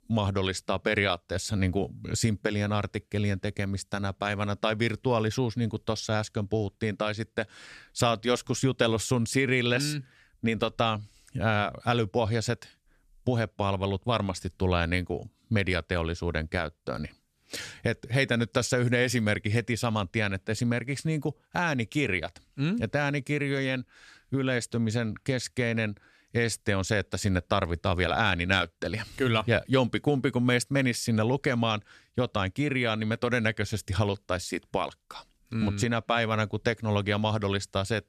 mahdollistaa periaatteessa niin kuin simppelien artikkelien tekemistä tänä päivänä, tai virtuaalisuus, niin kuin tuossa äsken puhuttiin, tai sitten sä oot joskus jutellut sun sirilles, mm. niin tota, ää, älypohjaiset puhepalvelut varmasti tulee niin kuin mediateollisuuden käyttöön. Niin. heitä nyt tässä yhden esimerkin heti saman tien, että esimerkiksi niin kuin äänikirjat, mm? Et äänikirjojen yleistymisen keskeinen Este on se, että sinne tarvitaan vielä ääninäyttelijä. Kyllä. Ja kumpi kun meistä menisi sinne lukemaan jotain kirjaa, niin me todennäköisesti haluttaisiin siitä palkkaa. Mm. Mutta sinä päivänä, kun teknologia mahdollistaa se,